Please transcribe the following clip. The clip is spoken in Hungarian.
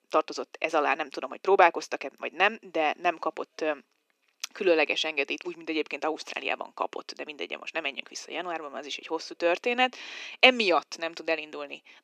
tartozott ez alá, nem tudom, hogy próbálkoztak-e, vagy nem, de nem kapott különleges engedélyt, úgy, mint egyébként Ausztráliában kapott, de mindegy, most nem menjünk vissza januárban, mert az is egy hosszú történet. Emiatt nem tud elindulni